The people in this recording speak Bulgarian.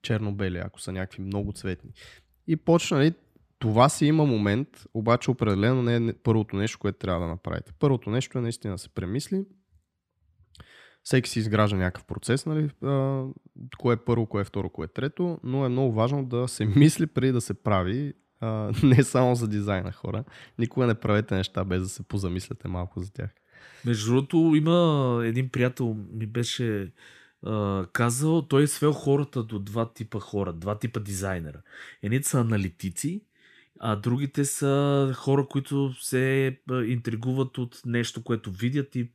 черно-бели, ако са някакви много цветни. И почна ли, това си има момент, обаче определено не е първото нещо, което трябва да направите. Първото нещо е наистина да се премисли. Всеки си изгражда някакъв процес, нали? кое е първо, кое е второ, кое е трето, но е много важно да се мисли преди да се прави, Uh, не само за дизайна хора. Никога не правете неща без да се позамисляте малко за тях. Между другото, има един приятел ми беше uh, казал, той е свел хората до два типа хора, два типа дизайнера. Едните са аналитици, а другите са хора, които се интригуват от нещо, което видят и,